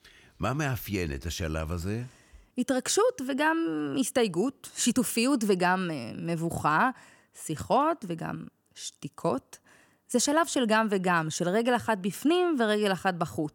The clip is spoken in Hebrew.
מה מאפיין את השלב הזה? התרגשות וגם הסתייגות, שיתופיות וגם אה, מבוכה, שיחות וגם שתיקות. זה שלב של גם וגם, של רגל אחת בפנים ורגל אחת